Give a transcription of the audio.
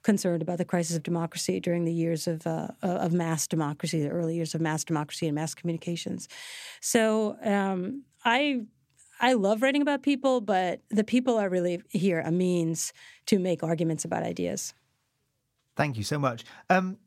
concerned about the crisis of democracy during the years of uh, of mass democracy, the early years of mass democracy and mass communications. So um, I i love writing about people, but the people are really here a means to make arguments about ideas. thank you so much. Um,